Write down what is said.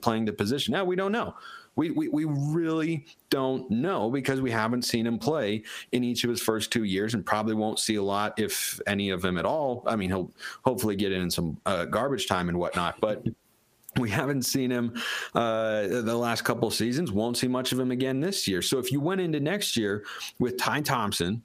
playing the position? Now we don't know. We we, we really don't know because we haven't seen him play in each of his first two years, and probably won't see a lot, if any of him at all. I mean he'll hopefully get in some uh, garbage time and whatnot, but. We haven't seen him uh, the last couple of seasons. Won't see much of him again this year. So if you went into next year with Ty Thompson,